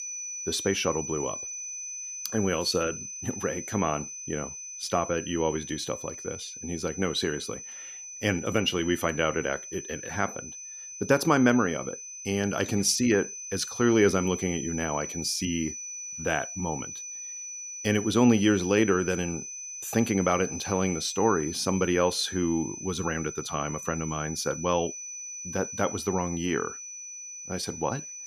the space shuttle blew up. And we all said, "Ray, come on, you know, stop it. You always do stuff like this." And he's like, "No, seriously." And eventually, we find out it, ac- it it happened. But that's my memory of it, and I can see it as clearly as I'm looking at you now. I can see that moment, and it was only years later that, in thinking about it and telling the story, somebody else who was around at the time, a friend of mine, said, "Well, that that was the wrong year." And I said, "What?"